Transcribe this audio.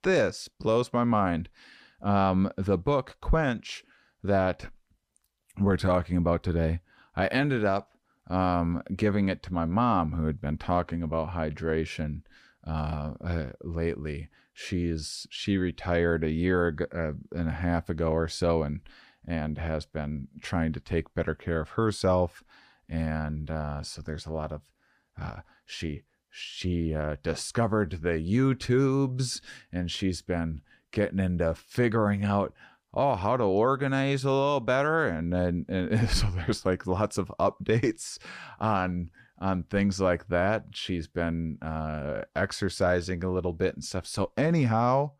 this blows my mind um, the book quench that we're talking about today i ended up um, giving it to my mom who had been talking about hydration uh, uh lately she's she retired a year ago, uh, and a half ago or so and and has been trying to take better care of herself and uh so there's a lot of uh she she uh, discovered the youtubes and she's been getting into figuring out oh how to organize a little better and, and, and so there's like lots of updates on on things like that, she's been uh, exercising a little bit and stuff. So anyhow,